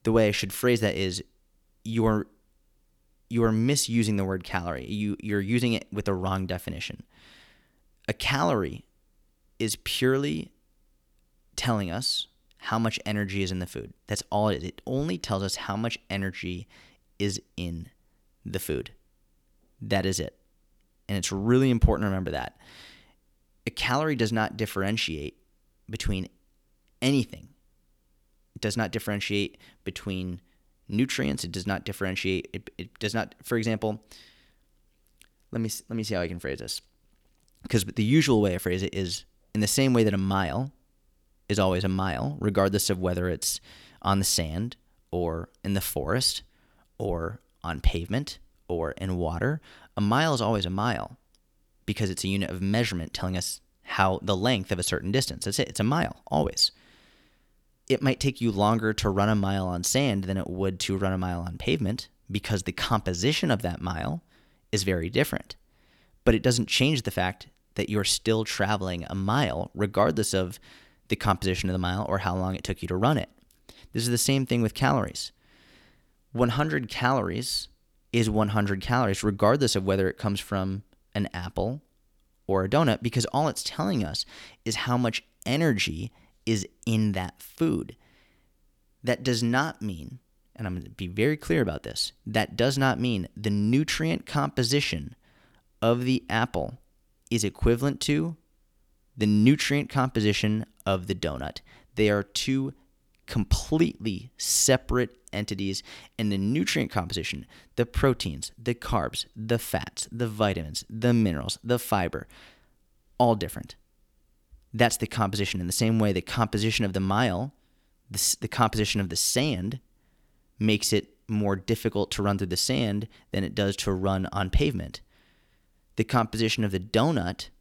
The way I should phrase that is you are misusing the word calorie. You, you're using it with the wrong definition. A calorie is purely telling us how much energy is in the food, that's all it is. It only tells us how much energy is in the food. That is it. And it's really important to remember that. A calorie does not differentiate between anything. It does not differentiate between nutrients. it does not differentiate it, it does not for example let me let me see how I can phrase this because the usual way I phrase it is in the same way that a mile is always a mile regardless of whether it's on the sand or in the forest or on pavement or in water a mile is always a mile because it's a unit of measurement telling us how the length of a certain distance is it. it's a mile always it might take you longer to run a mile on sand than it would to run a mile on pavement because the composition of that mile is very different but it doesn't change the fact that you're still traveling a mile regardless of the composition of the mile or how long it took you to run it. This is the same thing with calories. 100 calories is 100 calories, regardless of whether it comes from an apple or a donut, because all it's telling us is how much energy is in that food. That does not mean, and I'm gonna be very clear about this, that does not mean the nutrient composition of the apple is equivalent to the nutrient composition. Of the donut. They are two completely separate entities and the nutrient composition, the proteins, the carbs, the fats, the vitamins, the minerals, the fiber, all different. That's the composition. In the same way, the composition of the mile, the the composition of the sand, makes it more difficult to run through the sand than it does to run on pavement. The composition of the donut,